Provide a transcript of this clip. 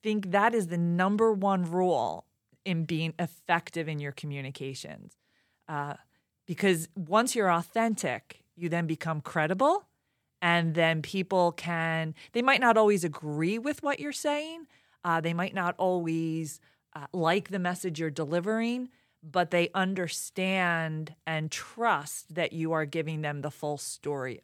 think that is the number one rule in being effective in your communications. Uh, because once you're authentic, you then become credible. And then people can, they might not always agree with what you're saying. Uh, they might not always uh, like the message you're delivering, but they understand and trust that you are giving them the full story